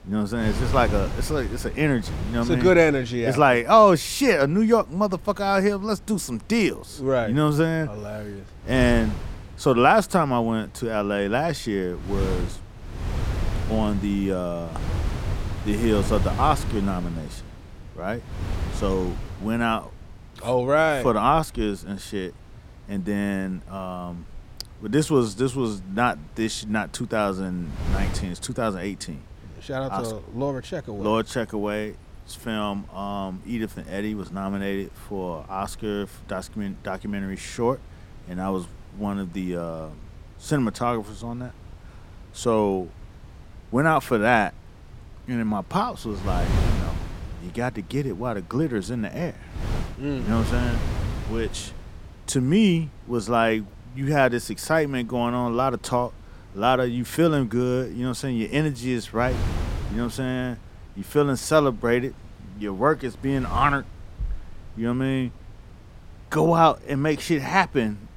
You know what I'm saying? It's just like a it's like it's an energy, you know what it's I mean? It's a good energy, It's out. like, oh shit, a New York motherfucker out here, let's do some deals. Right. You know what I'm saying? Hilarious. And so the last time I went to LA last year was on the uh the hills of the Oscar nomination, right? So went out Oh right. for the Oscars and shit, and then um but this was this was not this not 2019, it's 2018. Shout out to Oscar. Laura Chekaway. Laura Chekaway's film, um, Edith and Eddie, was nominated for Oscar for docu- documentary short. And I was one of the uh, cinematographers on that. So, went out for that. And then my pops was like, you know, you got to get it while the glitter's in the air. Mm-hmm. You know what I'm saying? Which. To me, was like you had this excitement going on, a lot of talk, a lot of you feeling good, you know what I'm saying? Your energy is right, you know what I'm saying? You feeling celebrated, your work is being honored, you know what I mean? Go out and make shit happen